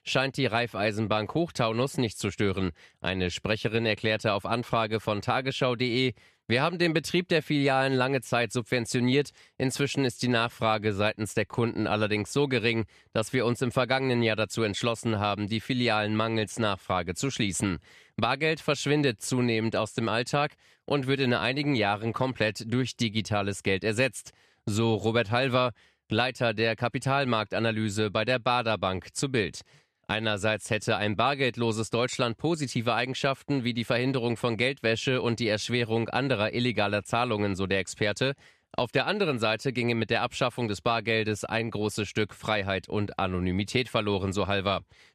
scheint die Raiffeisenbank Hochtaunus nicht zu stören. Eine Sprecherin erklärte auf Anfrage von tagesschau.de, wir haben den Betrieb der Filialen lange Zeit subventioniert. Inzwischen ist die Nachfrage seitens der Kunden allerdings so gering, dass wir uns im vergangenen Jahr dazu entschlossen haben, die Filialen mangels Nachfrage zu schließen. Bargeld verschwindet zunehmend aus dem Alltag und wird in einigen Jahren komplett durch digitales Geld ersetzt, so Robert Halver, Leiter der Kapitalmarktanalyse bei der Baader Bank zu Bild. Einerseits hätte ein bargeldloses Deutschland positive Eigenschaften wie die Verhinderung von Geldwäsche und die Erschwerung anderer illegaler Zahlungen, so der Experte. Auf der anderen Seite ginge mit der Abschaffung des Bargeldes ein großes Stück Freiheit und Anonymität verloren, so Halver.